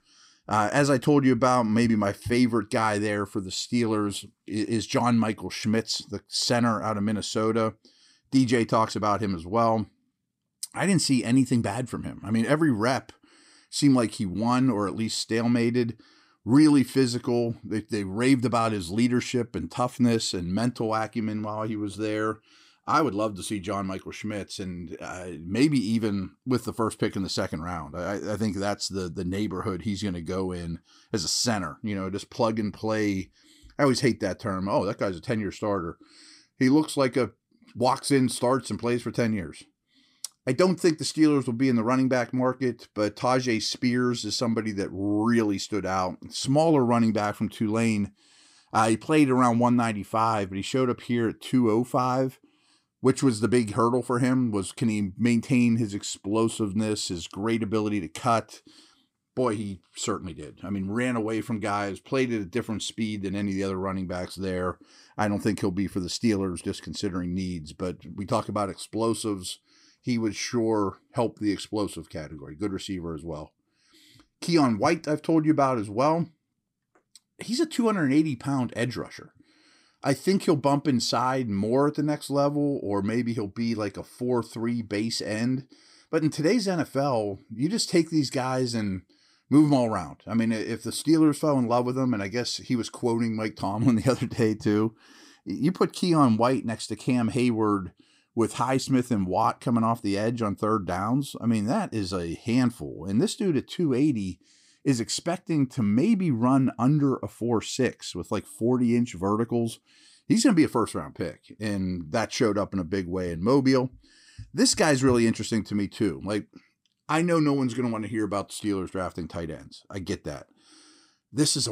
Uh, as I told you about, maybe my favorite guy there for the Steelers is John Michael Schmitz, the center out of Minnesota. DJ talks about him as well. I didn't see anything bad from him. I mean, every rep seemed like he won or at least stalemated. Really physical. They, they raved about his leadership and toughness and mental acumen while he was there. I would love to see John Michael Schmitz and uh, maybe even with the first pick in the second round. I, I think that's the the neighborhood he's going to go in as a center. You know, just plug and play. I always hate that term. Oh, that guy's a ten year starter. He looks like a walks in starts and plays for ten years. I don't think the Steelers will be in the running back market, but Tajay Spears is somebody that really stood out. Smaller running back from Tulane, uh, he played around one ninety five, but he showed up here at two o five, which was the big hurdle for him. Was can he maintain his explosiveness, his great ability to cut? Boy, he certainly did. I mean, ran away from guys, played at a different speed than any of the other running backs there. I don't think he'll be for the Steelers just considering needs, but we talk about explosives he would sure help the explosive category good receiver as well keon white i've told you about as well he's a 280 pound edge rusher i think he'll bump inside more at the next level or maybe he'll be like a 4-3 base end but in today's nfl you just take these guys and move them all around i mean if the steelers fell in love with him and i guess he was quoting mike tomlin the other day too you put keon white next to cam hayward with Highsmith and Watt coming off the edge on third downs. I mean, that is a handful. And this dude at 280 is expecting to maybe run under a 4'6 with like 40-inch verticals. He's gonna be a first round pick. And that showed up in a big way in Mobile. This guy's really interesting to me, too. Like, I know no one's gonna want to hear about the Steelers drafting tight ends. I get that. This is